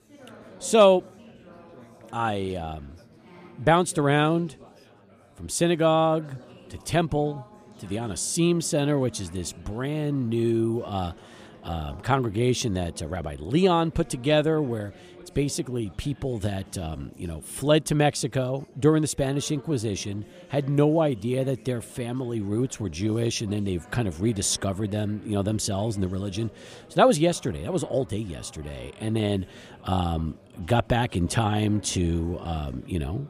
So I um, bounced around from synagogue to temple to the Anasim Center, which is this brand new. Uh, uh, congregation that uh, rabbi leon put together where it's basically people that um, you know fled to mexico during the spanish inquisition had no idea that their family roots were jewish and then they've kind of rediscovered them you know themselves and the religion so that was yesterday that was all day yesterday and then um Got back in time to um, you know